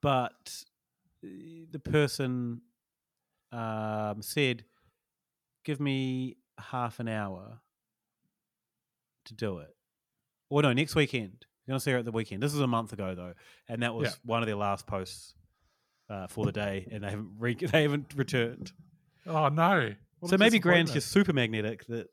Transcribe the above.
but the person um, said, give me half an hour to do it. Or oh, no, next weekend. You're going to see her at the weekend. This is a month ago, though. And that was yeah. one of their last posts uh, for the day, and they haven't, re- they haven't returned oh no what so maybe grant's just super magnetic that